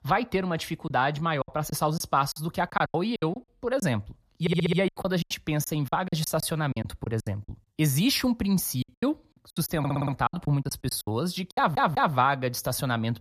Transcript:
vai ter uma dificuldade maior para acessar os espaços do que a Carol e eu, por exemplo. E aí, quando a gente pensa em vagas de estacionamento, por exemplo, existe um princípio sustentado por muitas pessoas de que a vaga de estacionamento